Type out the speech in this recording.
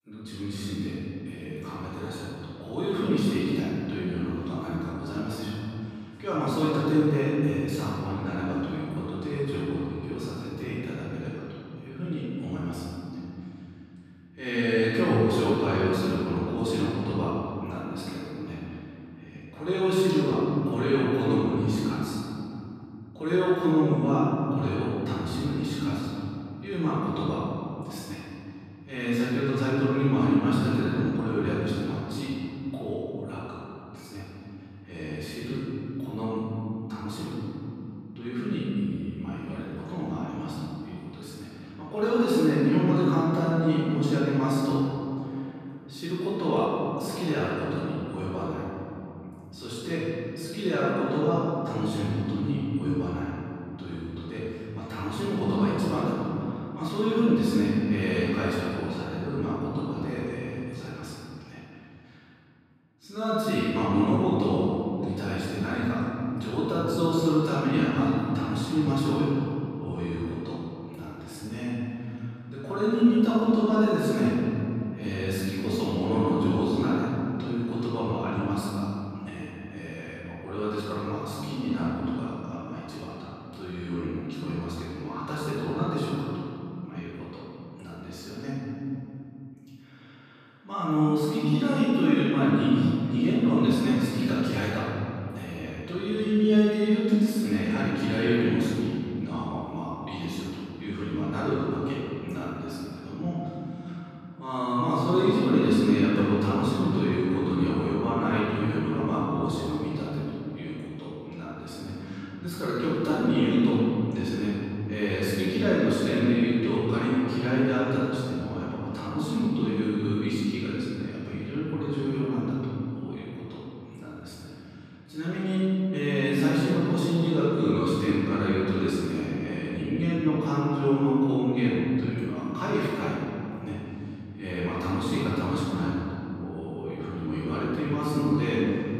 自分自身で、えー、考えていらっしゃることこういうふうにしていきたいというようなことは何かございますでしょうか今日はまあそういった点で、えー、参考になればということで情報提供をさせていただければというふうに思います。ねえー、今日ご紹介をするこの講師の言葉なんですけれどもね、えー、これを知るは、これを好むにしかず、これを好むは、これを楽しむにしかずというまあ言葉ですね、えー。先ほどタイトルにもありましたけれども、これを略して町、幸、楽ですね、えー。知る、好む、楽しむ。というふうふに言われるあまこれをですね日本語で簡単に申し上げますと知ることは好きであることに及ばないそして好きであることは楽しむことに及ばないということで楽しむことが一番だとそういうふうにですね解釈をされる言葉でございますすなわち物事に対して何か上達をするためにはまずこう楽しみましょうよということなんですね。でこれに似た言葉でですね「好きこそものの上手なれ」という言葉もありますがこれはですから好きになることが一番だというようにも聞こえますけども果たしてどうなんでしょうかということなんですよね。まああの「好き嫌い」という二元論ですね「好きか嫌いかえー、という意味合いで言うとですねやはり嫌いよりも好きな方がまあいいですよというふうにはなるわけなんですけれどもあまあそれ以上にですねやっぱこう楽しむということには及ばないというのがまあ孔子の見立てということなんですね。ですから極端に言うとですね、えー、好き嫌いの視点で言うと仮に嫌いであったとしてもやっぱこう楽しむという意識がですねやっぱり非常にこれ重要なんだとこういうことなんですね。ちなみに、えー、最新の心理学の視点から言うとですね、えー、人間の感情の根源というのは深い深い楽しいか楽しくないかというふうにも言われていますので